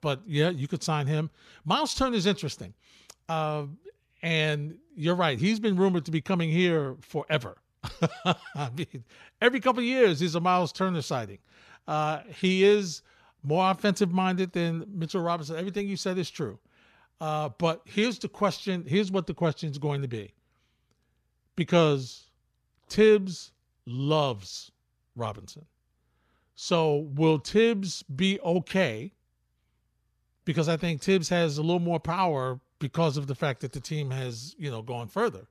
But yeah, you could sign him. Miles Turner is interesting, uh, and you're right. He's been rumored to be coming here forever. I mean, every couple of years, he's a Miles Turner sighting. Uh, he is more offensive minded than mitchell robinson everything you said is true uh, but here's the question here's what the question is going to be because tibbs loves robinson so will tibbs be okay because i think tibbs has a little more power because of the fact that the team has you know gone further